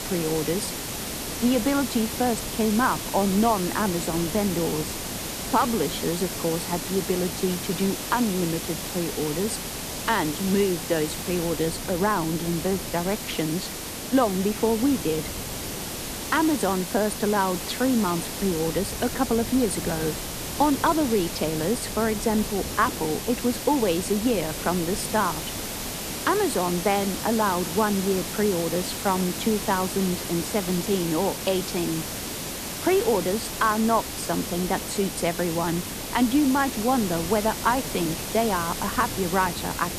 pre-orders. The ability first came up on non-Amazon vendors. Publishers, of course, had the ability to do unlimited pre-orders and move those pre-orders around in both directions. Long before we did. Amazon first allowed three month pre orders a couple of years ago. On other retailers, for example, Apple, it was always a year from the start. Amazon then allowed one year pre orders from 2017 or 18. Pre orders are not something that suits everyone, and you might wonder whether I think they are a happy writer